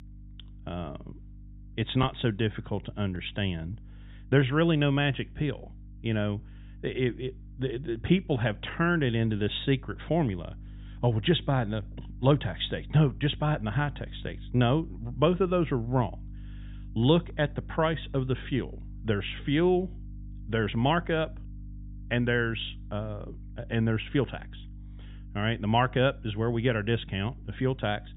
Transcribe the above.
it's not so difficult to understand. There's really no magic pill, you know. It, it, it, the, the people have turned it into this secret formula. Oh, well just buy it in the low tax state. No, just buy it in the high tax states. No, both of those are wrong. Look at the price of the fuel. There's fuel, there's markup, and there's, uh, and there's fuel tax. All right, and the markup is where we get our discount. The fuel tax.